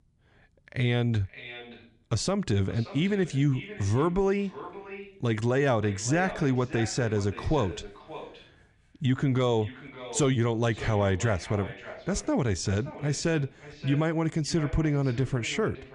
and assumptive and even if you verbally like lay out exactly what they said as a quote you can go so you don't like how I dress whatever that's not what I said I said you might want to consider putting on a different shirt